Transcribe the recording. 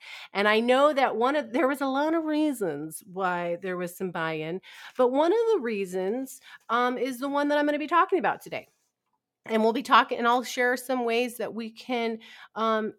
And I know that one of there was a lot of reasons why there was some buy-in, but one of the reasons um, is the one that I'm going to be talking about today. And we'll be talking, and I'll share some ways that we can um,